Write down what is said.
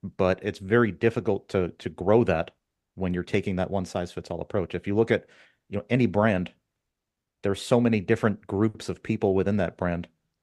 but it's very difficult to, to grow that when you're taking that one-size-fits-all approach. If you look at, you know, any brand, there's so many different groups of people within that brand,